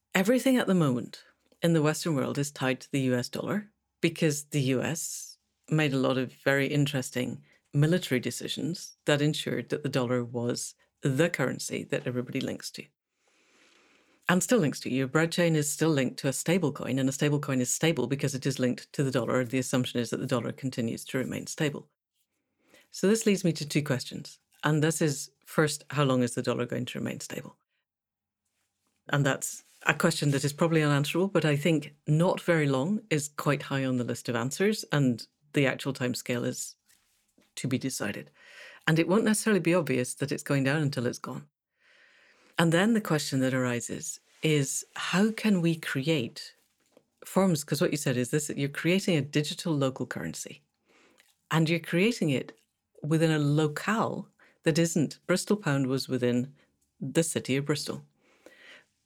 Everything at the moment in the Western world is tied to the US dollar because the US made a lot of very interesting military decisions that ensured that the dollar was the currency that everybody links to. And still links to you bread chain is still linked to a stable coin and a stable coin is stable because it is linked to the dollar the assumption is that the dollar continues to remain stable so this leads me to two questions and this is first how long is the dollar going to remain stable? And that's a question that is probably unanswerable, but I think not very long is quite high on the list of answers and the actual time scale is to be decided and it won't necessarily be obvious that it's going down until it's gone. And then the question that arises is, how can we create forms? Because what you said is this, that you're creating a digital local currency and you're creating it within a locale that isn't. Bristol Pound was within the city of Bristol.